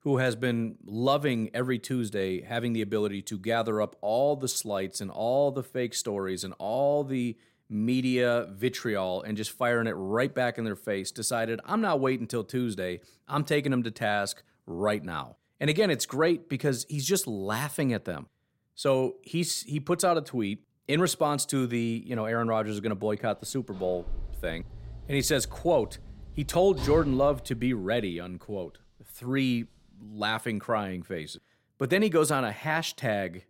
who has been loving every Tuesday, having the ability to gather up all the slights and all the fake stories and all the media vitriol and just firing it right back in their face, decided, I'm not waiting until Tuesday. I'm taking them to task right now. And again, it's great because he's just laughing at them. So he's, he puts out a tweet in response to the, you know, Aaron Rodgers is going to boycott the Super Bowl thing. And he says, quote, he told Jordan Love to be ready, unquote. Three laughing, crying faces. But then he goes on a hashtag,